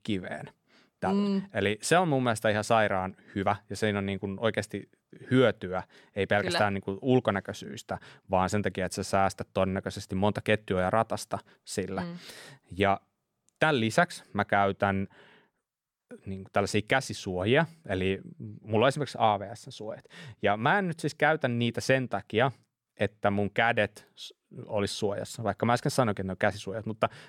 kiveen. Mm. Eli se on mun mielestä ihan sairaan hyvä ja siinä on niin kuin oikeasti hyötyä, ei pelkästään niin kuin ulkonäköisyystä, vaan sen takia, että sä säästät todennäköisesti monta ketjua ja ratasta sillä. Mm. Ja tämän lisäksi mä käytän niin, tällaisia käsisuojia, eli mulla on esimerkiksi AVS-suojat, ja mä en nyt siis käytä niitä sen takia, että mun kädet olisi suojassa, vaikka mä äsken sanoinkin, että ne on käsisuojat, mutta